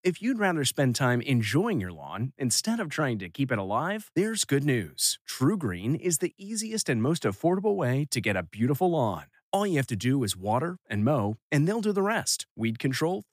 if you'd rather spend time enjoying your lawn instead of trying to keep it alive, there's good news. True Green is the easiest and most affordable way to get a beautiful lawn. All you have to do is water and mow, and they'll do the rest: weed control,